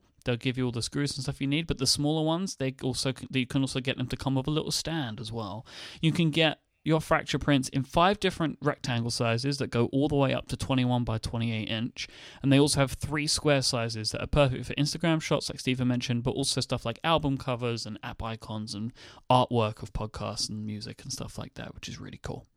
they'll give you all the screws and stuff you need. But the smaller ones, they also you can also get them to come with a little stand as well. You can get. Your fracture prints in five different rectangle sizes that go all the way up to 21 by 28 inch. And they also have three square sizes that are perfect for Instagram shots, like Stephen mentioned, but also stuff like album covers and app icons and artwork of podcasts and music and stuff like that, which is really cool.